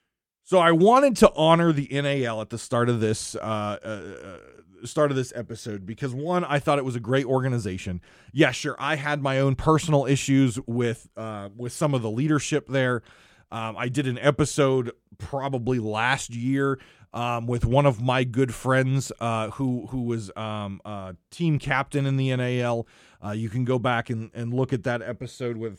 So I wanted to honor the NAL at the start of this uh, uh, start of this episode because one, I thought it was a great organization. Yeah, sure, I had my own personal issues with uh, with some of the leadership there. Um, I did an episode probably last year. Um, with one of my good friends, uh, who, who was, um, uh, team captain in the NAL. Uh, you can go back and, and look at that episode